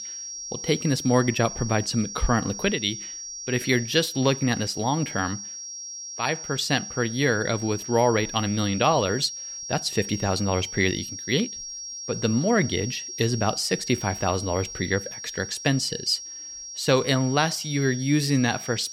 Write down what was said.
well, taking this mortgage out provides some current liquidity. but if you're just looking at this long-term, 5% per year of withdrawal rate on a million dollars, that's $50000 per year that you can create. But the mortgage is about sixty-five thousand dollars per year of extra expenses. So unless you're using that for a